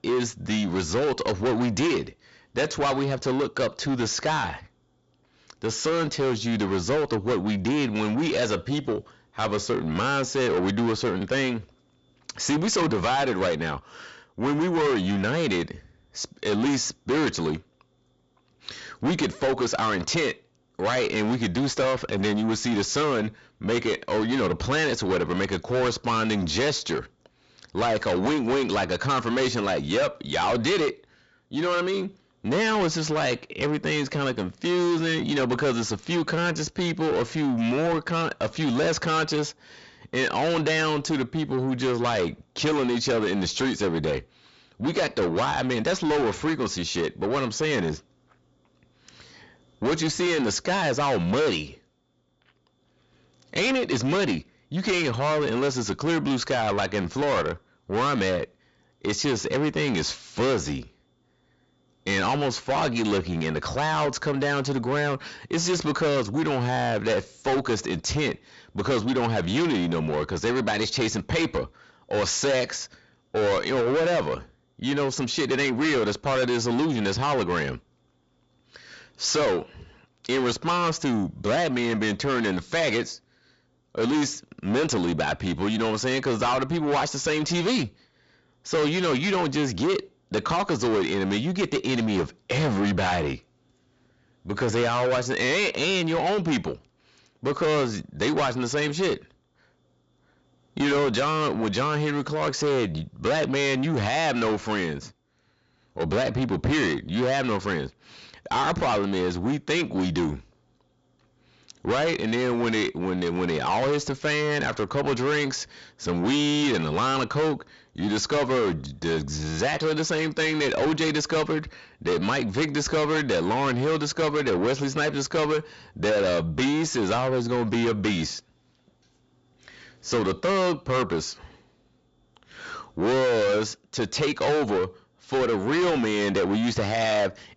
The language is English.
is the result of what we did. That's why we have to look up to the sky. The sun tells you the result of what we did when we as a people have a certain mindset or we do a certain thing. See, we're so divided right now. When we were united, sp- at least spiritually, we could focus our intent, right? And we could do stuff and then you would see the sun make it or you know, the planets or whatever make a corresponding gesture, like a wink wink, like a confirmation like, "Yep, y'all did it." You know what I mean? Now it's just like everything's kind of confusing, you know, because it's a few conscious people, a few more, con- a few less conscious and on down to the people who just like killing each other in the streets every day. We got the why. I mean, that's lower frequency shit. But what I'm saying is what you see in the sky is all muddy. Ain't it? It's muddy. You can't hardly unless it's a clear blue sky like in Florida where I'm at. It's just everything is fuzzy and almost foggy looking and the clouds come down to the ground it's just because we don't have that focused intent because we don't have unity no more cuz everybody's chasing paper or sex or you know, whatever you know some shit that ain't real that's part of this illusion this hologram so in response to black men being turned into faggots at least mentally by people you know what I'm saying cuz all the people watch the same tv so you know you don't just get the Caucasoid enemy, you get the enemy of everybody. Because they all watching, and and your own people. Because they watching the same shit. You know, John, when John Henry Clark said, black man, you have no friends. Or black people, period. You have no friends. Our problem is we think we do. Right? And then when it when they when it all hits the fan after a couple of drinks, some weed and a line of coke you discover exactly the same thing that oj discovered that mike vick discovered that lauren hill discovered that wesley snipe discovered that a beast is always going to be a beast so the thug purpose was to take over for the real men that we used to have